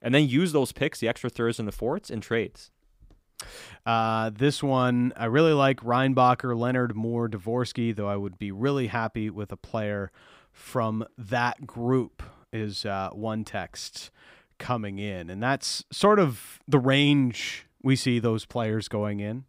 and then use those picks, the extra thirds and the fourths, and trades. Uh, this one I really like: Reinbacher, Leonard, Moore, Dvorsky, Though I would be really happy with a player from that group. Is uh, one text. Coming in, and that's sort of the range we see those players going in,